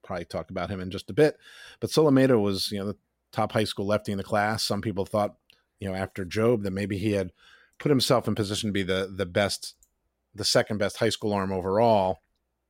probably talk about him in just a bit but Solomeda was you know the top high school lefty in the class some people thought you know after job that maybe he had put himself in position to be the the best the second best high school arm overall